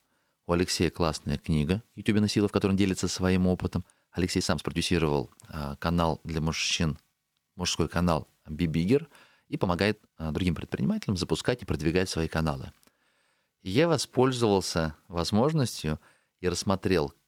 У Алексея классная книга YouTube сила», в которой он делится своим опытом. Алексей сам спродюсировал канал для мужчин, мужской канал «Бибигер» и помогает другим предпринимателям запускать и продвигать свои каналы я воспользовался возможностью и рассмотрел,